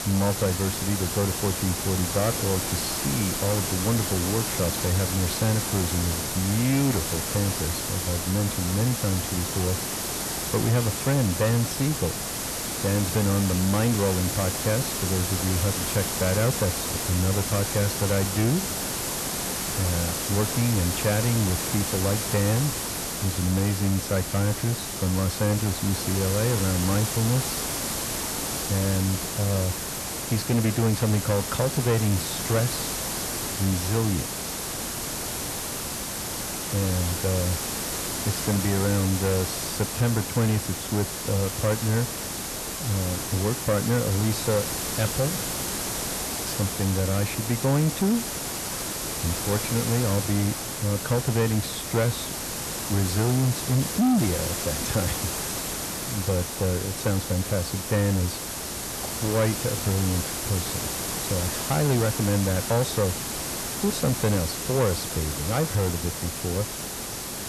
Multiversity. But go to 1440.org to see all of the wonderful workshops they have near Santa Cruz in this beautiful campus. As I've mentioned many times before. But we have a friend, Dan Siegel. Dan's been on the Mind Rolling podcast. For those of you who haven't checked that out, that's another podcast that I do, uh, working and chatting with people like Dan, who's an amazing psychiatrist from Los Angeles, UCLA, around mindfulness. And uh, he's going to be doing something called Cultivating Stress Resilience. And. Uh, it's going to be around uh, September 20th. It's with a partner, uh, a work partner, Elisa Eppel. It's something that I should be going to. Unfortunately, I'll be uh, cultivating stress resilience in India at that time. But uh, it sounds fantastic. Dan is quite a brilliant person. So I highly recommend that. Also, here's something else forest bathing. I've heard of it before.